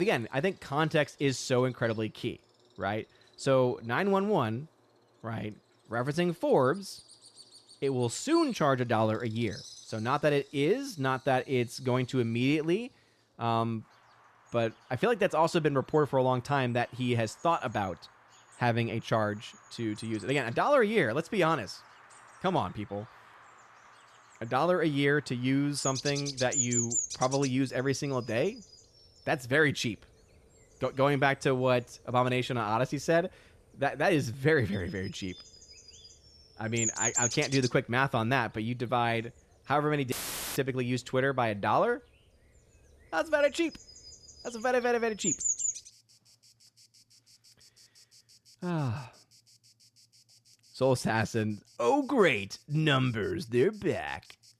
i think context is so incredibly key right so 911 right referencing forbes it will soon charge a dollar a year so not that it is not that it's going to immediately um, but i feel like that's also been reported for a long time that he has thought about having a charge to, to use it. Again, a dollar a year, let's be honest, come on, people. A dollar a year to use something that you probably use every single day, that's very cheap. Go, going back to what Abomination of Odyssey said, that, that is very, very, very cheap. I mean, I, I can't do the quick math on that, but you divide however many days typically use Twitter by a dollar, that's very cheap. That's very, very, very cheap. Ah. Soul Assassin, Oh great numbers. They're back.